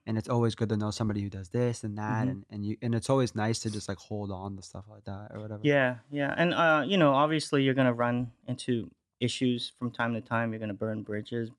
and it's always good to know somebody who does this and that mm-hmm. and, and you and it's always nice to just like hold on to stuff like that or whatever yeah yeah and uh you know obviously you're gonna run into issues from time to time you're gonna burn bridges